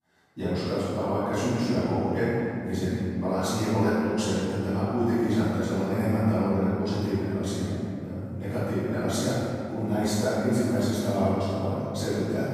Ja jos katsotaan vaikka syksyä kohden, niin sen palaan siihen oletukseen, että tämä kuitenkin saattaisi olla enemmän taloudelle positiivinen asia kuin negatiivinen asia, kun näistä ensimmäisestä aaloista vaan selvitään.